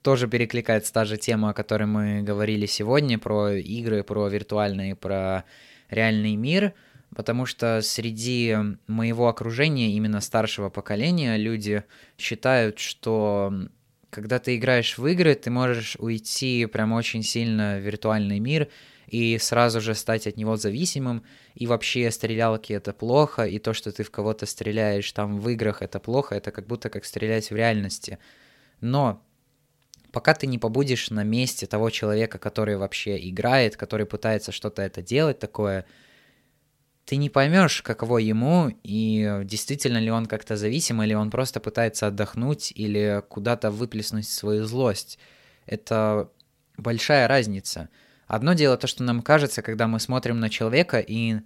тоже перекликается та же тема, о которой мы говорили сегодня, про игры, про виртуальные, про реальный мир, потому что среди моего окружения, именно старшего поколения, люди считают, что когда ты играешь в игры, ты можешь уйти прям очень сильно в виртуальный мир и сразу же стать от него зависимым, и вообще стрелялки — это плохо, и то, что ты в кого-то стреляешь там в играх — это плохо, это как будто как стрелять в реальности. Но пока ты не побудешь на месте того человека, который вообще играет, который пытается что-то это делать такое, ты не поймешь, каково ему, и действительно ли он как-то зависим, или он просто пытается отдохнуть, или куда-то выплеснуть свою злость. Это большая разница. Одно дело то, что нам кажется, когда мы смотрим на человека, и